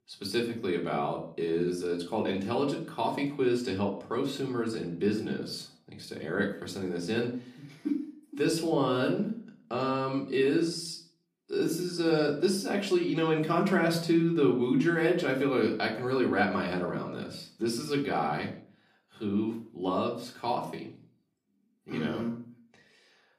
specifically about is uh, it's called Intelligent Coffee Quiz to help prosumers in business thanks to eric for sending this in this one um, is this is uh this is actually you know in contrast to the woojer edge i feel like i can really wrap my head around this this is a guy who loves coffee you mm-hmm. know